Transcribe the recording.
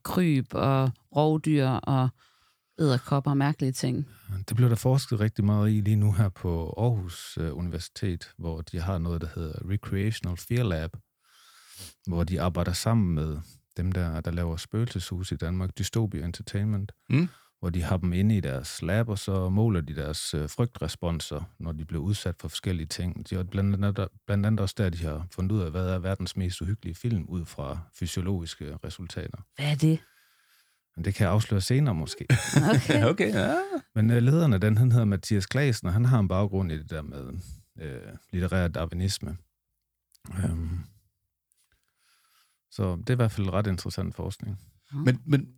kryb og rovdyr. og... Øderkop og mærkelige ting. Det bliver der forsket rigtig meget i lige nu her på Aarhus Universitet, hvor de har noget, der hedder Recreational Fear Lab, hvor de arbejder sammen med dem, der, der laver spøgelseshuse i Danmark, Dystopia Entertainment, mm. hvor de har dem inde i deres lab, og så måler de deres frygtresponser, når de bliver udsat for forskellige ting. De har blandt andet, blandt andet også der, de har fundet ud af, hvad er verdens mest uhyggelige film ud fra fysiologiske resultater. Hvad er det? Men det kan jeg afsløre senere måske. Okay. okay, ja. Men lederen af den han hedder Mathias Glasen, og han har en baggrund i det der med øh, litterær darwinisme. Um. Så det er i hvert fald ret interessant forskning. Mm. Men, men